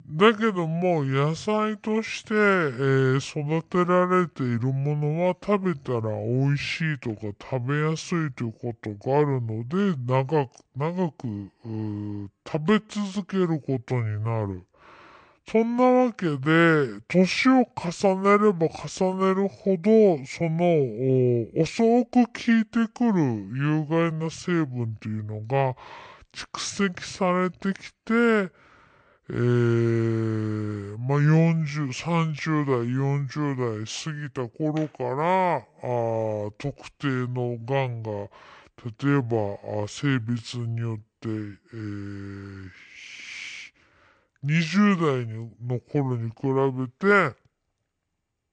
だけども野菜として育てられているものは食べたら美味しいとか食べやすいということがあるので長く長く食べ続けることになるそんなわけで年を重ねれば重ねるほどその遅く効いてくる有害な成分というのが蓄積されてきてまあ30代40代過ぎた頃から特定のがんが例えば性別によって20代の頃に比べて